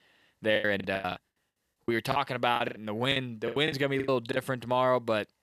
there and uh we were talking about it and the wind the wind's going to be a little different tomorrow but